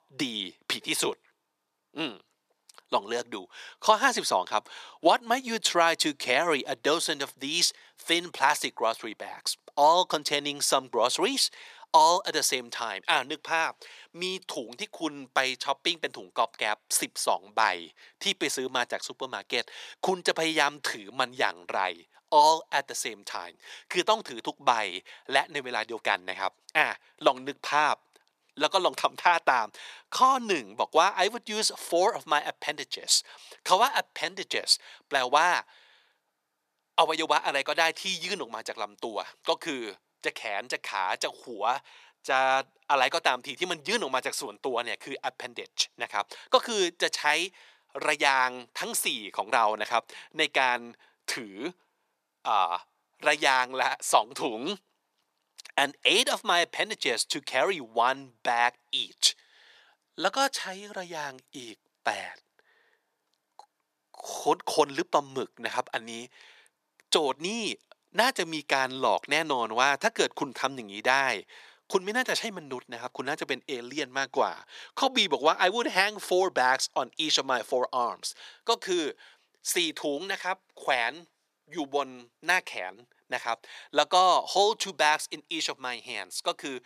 ้อดีผิดที่สุดอืลองเลือกดูข้อ52ครับ What might you try to carry a dozen of these thin plastic grocery bags all containing some groceries all at the same time อ่านึกภาพมีถุงที่คุณไปช้อปปิ้งเป็นถุงกอบแก๊บ12ใบที่ไปซื้อมาจากซูเปอร์มาร์เก็ตคุณจะพยายามถือมันอย่างไร all at the same time คือต้องถือทุกใบและในเวลาเดียวกันนะครับอลองนึกภาพแล้วก็ลองทำท่าตามข้อ1บอกว่า I would use four of my appendages คาว่า appendages แปลว่าอาวัยวะอะไรก็ได้ที่ยื่นออกมาจากลำตัวก็คือจะแขนจะขาจะหัวจะอะไรก็ตามทีที่มันยื่นออกมาจากส่วนตัวเนี่ยคือ appendage นะครับก็คือจะใช้ระยางทั้ง4ของเรานะครับในการถือ,อระยางละ2ถุง And eight of my appendages to carry one bag each แล้วก็ใช้ระยางอีก8ปนคนหรือปาหมึกนะครับอันนี้โจทย์นี่น่าจะมีการหลอกแน่นอนว่าถ้าเกิดคุณทำอย่างนี้ได้คุณไม่น่าจะใช่มนุษย์นะครับคุณน่าจะเป็นเอเลี่ยนมากกว่าข้อบีบอกว่า I would hang four bags on each of my four arms ก็คือสี่ถุงนะครับแขวนอยู่บนหน้าแขนนะครับแล้วก็ hold two bags in each of my hands ก็คือแ